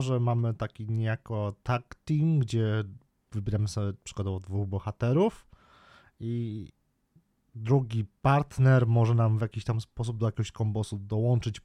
że mamy taki niejako tag team, gdzie wybieramy sobie przykładowo dwóch bohaterów, i drugi partner może nam w jakiś tam sposób do jakiegoś kombosu dołączyć,